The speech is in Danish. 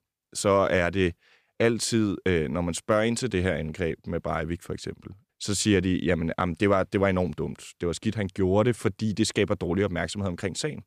så er det altid, når man spørger ind til det her angreb med Breivik for eksempel, så siger de, jamen, jamen det, var, det var enormt dumt. Det var skidt, han gjorde det, fordi det skaber dårlig opmærksomhed omkring sagen.